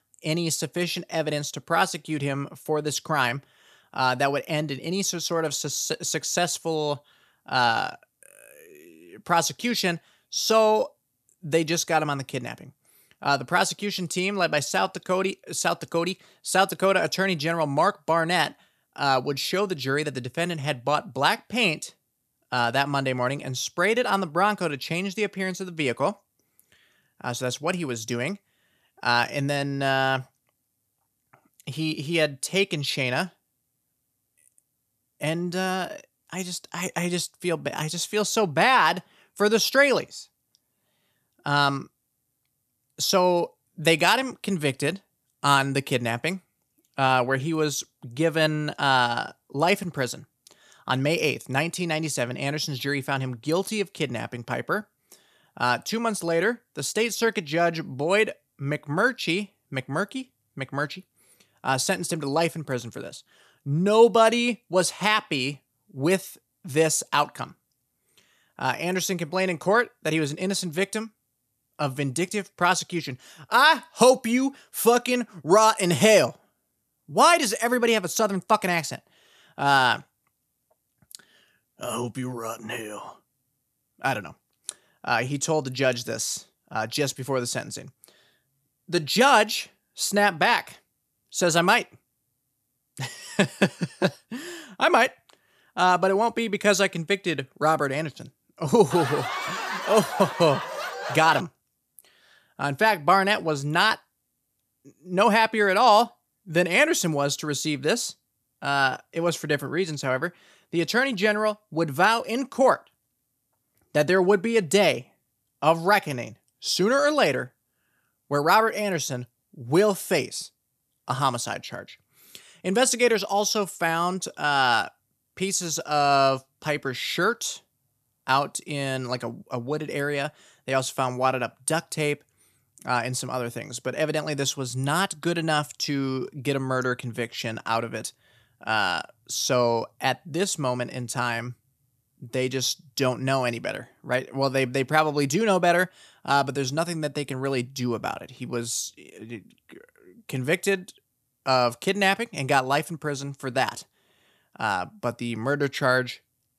any sufficient evidence to prosecute him for this crime uh, that would end in any sort of su- successful uh, prosecution. So they just got him on the kidnapping. Uh, the prosecution team, led by South Dakota South Dakota South Dakota Attorney General Mark Barnett, uh, would show the jury that the defendant had bought black paint uh, that Monday morning and sprayed it on the Bronco to change the appearance of the vehicle. Uh, so that's what he was doing. Uh, and then uh, he he had taken Shayna, and uh, I just I, I just feel ba- I just feel so bad. For the Stralies. Um, So they got him convicted on the kidnapping uh, where he was given uh, life in prison. On May 8th, 1997, Anderson's jury found him guilty of kidnapping Piper. Uh, two months later, the state circuit judge Boyd McMurchie, McMurkey? McMurchie? Uh, sentenced him to life in prison for this. Nobody was happy with this outcome. Uh, Anderson complained in court that he was an innocent victim of vindictive prosecution. I hope you fucking rot in hell. Why does everybody have a Southern fucking accent? Uh, I hope you rot in hell. I don't know. Uh, he told the judge this uh, just before the sentencing. The judge snapped back, says, I might. I might, uh, but it won't be because I convicted Robert Anderson. Oh, got him. Uh, in fact, Barnett was not no happier at all than Anderson was to receive this. Uh, it was for different reasons, however. The Attorney General would vow in court that there would be a day of reckoning sooner or later where Robert Anderson will face a homicide charge. Investigators also found uh, pieces of Piper's shirt out in like a, a wooded area they also found wadded up duct tape uh, and some other things but evidently this was not good enough to get a murder conviction out of it uh, so at this moment in time they just don't know any better right well they, they probably do know better uh, but there's nothing that they can really do about it he was convicted of kidnapping and got life in prison for that uh, but the murder charge